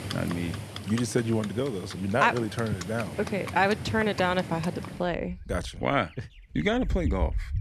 Not me. You just said you wanted to go though, so you're not I, really turning it down. Okay, I would turn it down if I had to play. Gotcha. Why? you got to play golf.